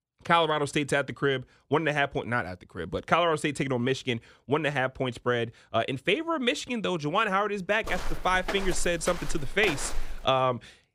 Colorado State's at the crib. One and a half point, not at the crib, but Colorado State taking on Michigan. One and a half point spread. Uh, in favor of Michigan, though, Juwan Howard is back after the Five Fingers said something to the face. Um,